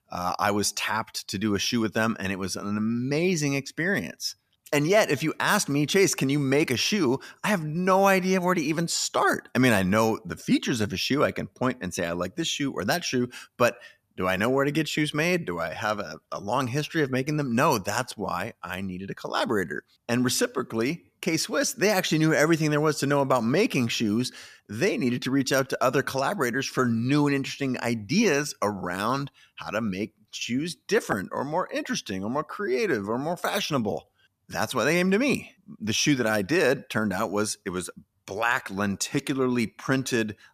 I was tapped to do a shoe with them, and it was an amazing experience. And yet, if you ask me, Chase, can you make a shoe? I have no idea where to even start. I mean, I know the features of a shoe. I can point and say, I like this shoe or that shoe, but do I know where to get shoes made? Do I have a, a long history of making them? No, that's why I needed a collaborator. And reciprocally, K Swiss, they actually knew everything there was to know about making shoes. They needed to reach out to other collaborators for new and interesting ideas around how to make shoes different or more interesting or more creative or more fashionable. That's why they came to me. The shoe that I did turned out was it was black lenticularly printed